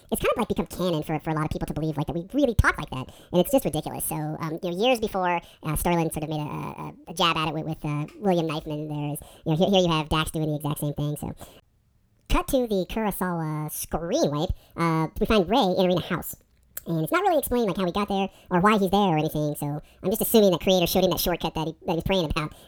it's kind of like become canon for for a lot of people to believe like that we really talk like that, and it's just ridiculous. So, um, you know, years before uh, Sterling sort of made a a, a jab at it with, with uh, William Knifeman, there is, you know, here here you have Dax doing the exact same thing. So. Cut to the Kurosawa screen wipe. Uh, we find Ray in Arena House, and it's not really explained like how he got there or why he's there or anything. So I'm just assuming that creator showed him that shortcut that he that he was praying about,